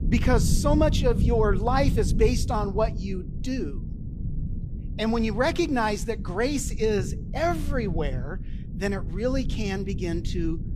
because so much of your life is based on what you do and when you recognize that grace is everywhere then it really can begin to